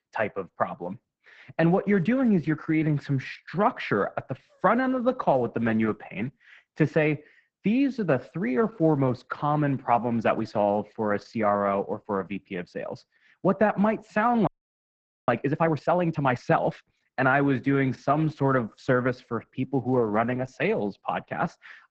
type of problem? And what you're doing is you're creating some structure at the front end of the call with the menu of pain to say, these are the three or four most common problems that we solve for a CRO or for a VP of sales. What that might sound like is if I were selling to myself and I was doing some sort of service for people who are running a sales podcast,